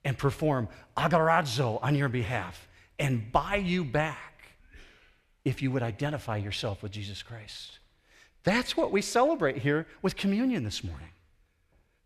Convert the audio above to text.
and perform agarazzo on your behalf and buy you back if you would identify yourself with Jesus Christ. That's what we celebrate here with communion this morning.